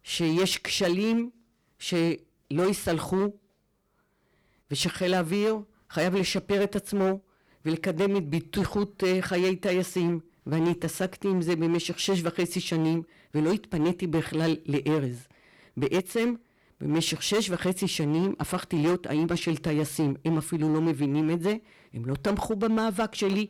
שיש כשלים שלא יסלחו, ושחיל האוויר חייב לשפר את עצמו. ולקדם את בטיחות חיי טייסים, ואני התעסקתי עם זה במשך שש וחצי שנים, ולא התפניתי בכלל לארז. בעצם, במשך שש וחצי שנים, הפכתי להיות האימא של טייסים. הם אפילו לא מבינים את זה, הם לא תמכו במאבק שלי,